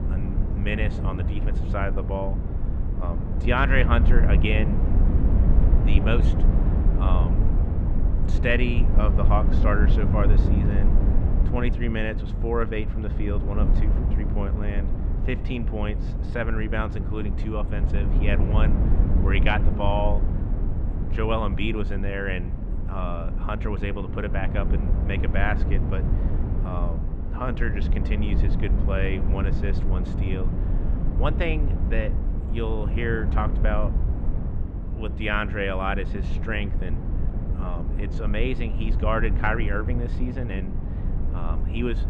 a menace on the defensive side of the ball um, deandre hunter again the most um Steady of the Hawks starters so far this season. 23 minutes was four of eight from the field, one of two from three point land, 15 points, seven rebounds, including two offensive. He had one where he got the ball. Joel Embiid was in there and uh, Hunter was able to put it back up and make a basket. But um, Hunter just continues his good play one assist, one steal. One thing that you'll hear talked about with DeAndre a lot is his strength and. Um, it's amazing he's guarded Kyrie Irving this season, and um, he was